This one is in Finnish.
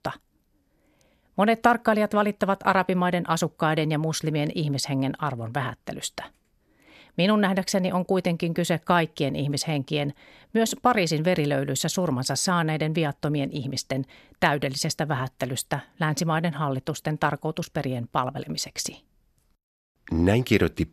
Monet tarkkailijat valittavat arabimaiden asukkaiden ja muslimien ihmishengen arvon vähättelystä. Minun nähdäkseni on kuitenkin kyse kaikkien ihmishenkien, myös Pariisin verilöylyssä surmansa saaneiden viattomien ihmisten täydellisestä vähättelystä länsimaiden hallitusten tarkoitusperien palvelemiseksi. Näin kirjoitti